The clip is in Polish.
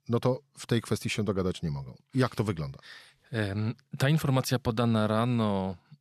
no to w tej kwestii się dogadać nie mogą. Jak to wygląda? Ehm, ta informacja podana rano.